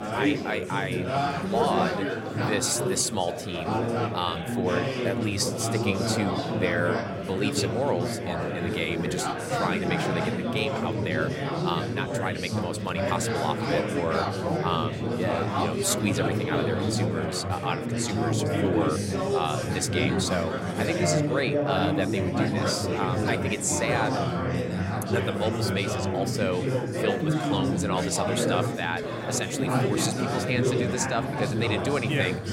I, I I applaud this this small team um, for at least sticking to their beliefs and morals in in the game, and just trying to make sure they get the game out there, um, not try to make the most money possible off of it, or um, uh, you know squeeze everything out of their consumers uh, out of consumers for uh, this game. So I think this is great uh, that they would do this. Um, I think it's sad. That the mobile space is also filled with clones and all this other stuff that essentially forces people's hands to do this stuff because if they didn't do anything,